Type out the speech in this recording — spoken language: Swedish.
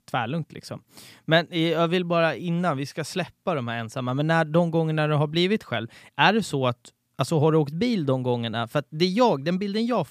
tvärlunt liksom. Men eh, jag vill bara innan vi ska släppa de här ensamma, men när de gånger när du har blivit själv, är det så att Alltså har du åkt bil de gångerna? För att det är jag, den bilden jag